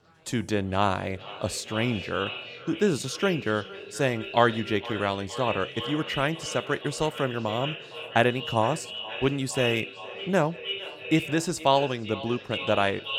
to deny a stranger who, this is a stranger saying are you jk rowling's daughter if you were trying to separate yourself from your mom at any cost wouldn't you say no if this is following the blueprint that i